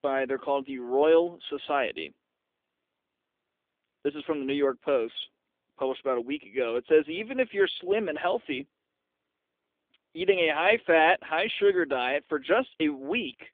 by, they're called the Royal Society. This is from the New York Post, published about a week ago. It says even if you're slim and healthy, eating a high fat high sugar diet for just a week